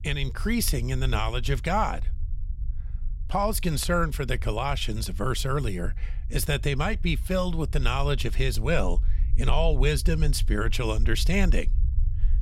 and increasing in the knowledge of god." paul's concern for the colossians, a verse earlier, is that they might be filled with the knowledge of his will in all wisdom and spiritual understanding.